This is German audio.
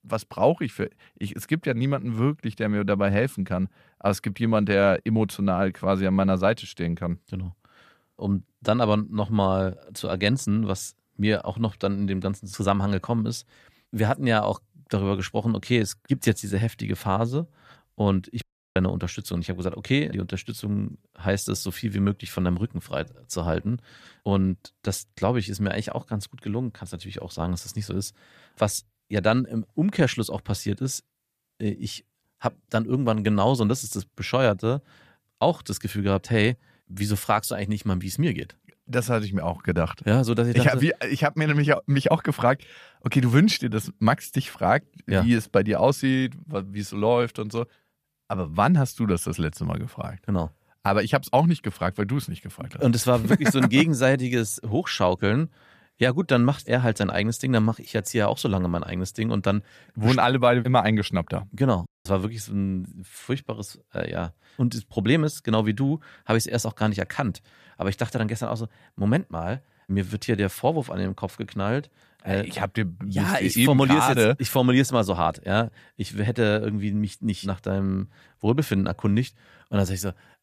was brauche ich für. Ich, es gibt ja niemanden wirklich, der mir dabei helfen kann. Aber es gibt jemanden, der emotional quasi an meiner Seite stehen kann. Genau. Um dann aber nochmal zu ergänzen, was mir auch noch dann in dem ganzen Zusammenhang gekommen ist. Wir hatten ja auch darüber gesprochen, okay, es gibt jetzt diese heftige Phase und ich deine Unterstützung. Ich habe gesagt, okay, die Unterstützung heißt es, so viel wie möglich von deinem Rücken freizuhalten und das, glaube ich, ist mir eigentlich auch ganz gut gelungen. Kannst natürlich auch sagen, dass das nicht so ist. Was ja dann im Umkehrschluss auch passiert ist, ich habe dann irgendwann genauso, und das ist das Bescheuerte, auch das Gefühl gehabt, hey, wieso fragst du eigentlich nicht mal, wie es mir geht? Das hatte ich mir auch gedacht. Ja, so dass ich dachte, ich habe hab mir nämlich auch, mich auch gefragt. Okay, du wünschst dir, dass Max dich fragt, ja. wie es bei dir aussieht, wie es läuft und so. Aber wann hast du das das letzte Mal gefragt? Genau. Aber ich habe es auch nicht gefragt, weil du es nicht gefragt hast. Und es war wirklich so ein gegenseitiges Hochschaukeln. Ja gut, dann macht er halt sein eigenes Ding, dann mache ich jetzt hier auch so lange mein eigenes Ding. Und dann wurden sch- alle beide immer eingeschnappter. Genau, das war wirklich so ein furchtbares, äh, ja. Und das Problem ist, genau wie du, habe ich es erst auch gar nicht erkannt. Aber ich dachte dann gestern auch so, Moment mal, mir wird hier der Vorwurf an den Kopf geknallt, ich habe dir ja, dir ich es mal so hart, ja. Ich hätte irgendwie mich nicht nach deinem Wohlbefinden erkundigt und dann sage ich so: